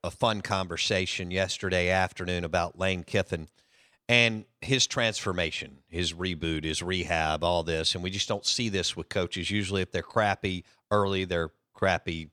a fun conversation yesterday afternoon about Lane Kiffin and his transformation, his reboot, his rehab, all this. And we just don't see this with coaches. Usually, if they're crappy early, they're crappy.